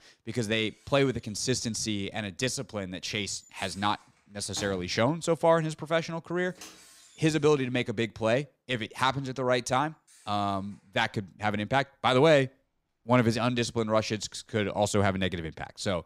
because they play with a consistency and a discipline that Chase has not... Necessarily shown so far in his professional career, his ability to make a big play, if it happens at the right time, um, that could have an impact. By the way, one of his undisciplined rushes could also have a negative impact. So